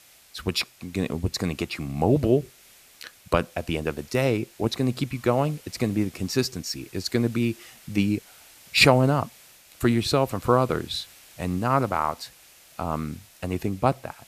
it's what gonna, what's going to get you mobile but at the end of the day what's going to keep you going it's going to be the consistency it's going to be the showing up for yourself and for others and not about um anything but